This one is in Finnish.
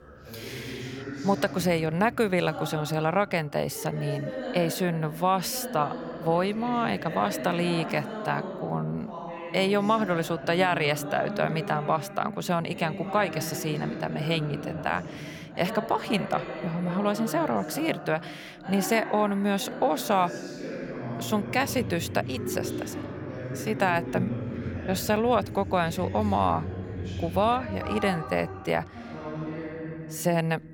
Mutta kun se ei ole näkyvillä, kun se on siellä rakenteissa, niin ei synny vasta – voimaa eikä vastaliikettä, kun ei ole mahdollisuutta järjestäytyä mitään vastaan, kun se on ikään kuin kaikessa siinä, mitä me hengitetään. Ja ehkä pahinta, johon mä haluaisin seuraavaksi siirtyä, niin se on myös osa sun käsitystä itsestäsi. Sitä, että jos sä luot koko ajan sun omaa kuvaa ja identiteettiä sen